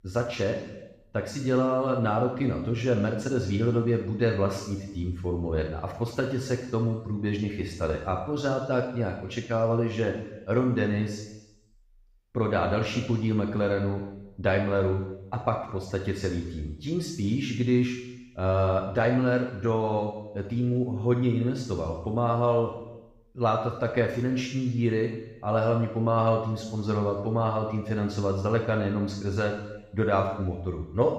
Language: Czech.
Zače, tak si dělal nároky na to, že Mercedes výhledově bude vlastnit tým Formule 1 a v podstatě se k tomu průběžně chystali a pořád tak nějak očekávali, že Ron Dennis prodá další podíl McLarenu, Daimleru a pak v podstatě celý tým. Tím spíš, když Daimler do týmu hodně investoval, pomáhal látat také finanční díry, ale hlavně pomáhal tým sponzorovat, pomáhal tým financovat zdaleka nejenom skrze dodávku motorů. No